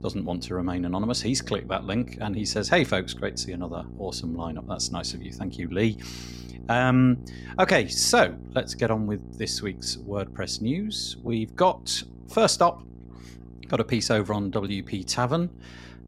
doesn't want to remain anonymous. He's clicked that link, and he says, "Hey, folks! Great to see another awesome lineup. That's nice of you. Thank you, Lee." Um, okay, so let's get on with this week's WordPress news. We've got first up got a piece over on WP Tavern.